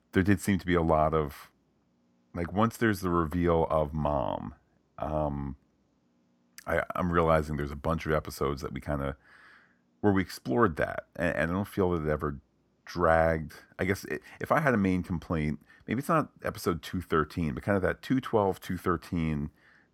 there did seem to be a lot of like once there's the reveal of mom um i i'm realizing there's a bunch of episodes that we kind of where we explored that and, and i don't feel that it ever dragged i guess it, if i had a main complaint maybe it's not episode 213 but kind of that 212